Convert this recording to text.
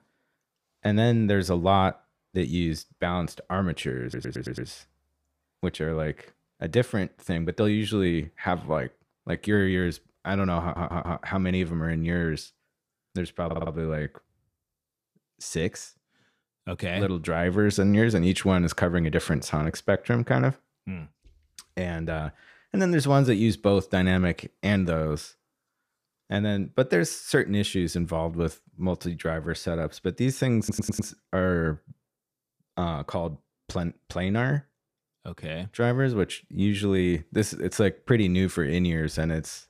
And then there's a lot that use balanced armatures, which are like a different thing but they'll usually have like like your ears i don't know how, how many of them are in yours there's probably like six okay little drivers in yours and each one is covering a different sonic spectrum kind of mm. and uh and then there's ones that use both dynamic and those and then but there's certain issues involved with multi driver setups but these things are uh called plan- planar okay drivers which usually this it's like pretty new for in-ears and it's